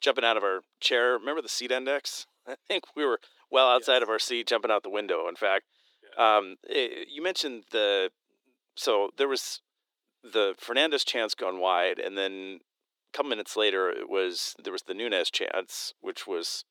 jumping out of our chair. Remember the seat index? I think we were well outside yes. of our seat, jumping out the window, in fact. Yeah. Um, it, you mentioned the so there was the Fernandez chance going wide and then a couple minutes later it was there was the Nunes chance, which was